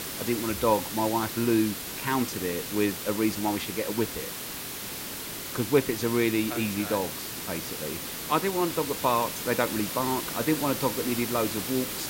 I didn't want a dog, my wife Lou countered it with a reason why we should get a whip it. Because Whippets are really okay. easy dogs, basically. I didn't want a dog that barked. They don't really bark. I didn't want a dog that needed loads of walks.